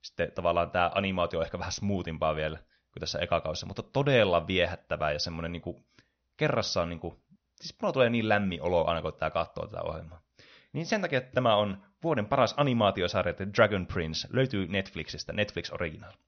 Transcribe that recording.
sitten tavallaan tämä animaatio on ehkä vähän smootimpaa vielä kuin tässä eka kausissa, mutta todella viehättävää, ja semmoinen niin, kuin, niin kuin, kerrassaan niin kuin, siis mulla tulee niin lämmin olo aina, kun tämä katsoo tätä ohjelmaa. Niin sen takia, että tämä on vuoden paras animaatiosarja, The Dragon Prince, löytyy Netflixistä, Netflix Original.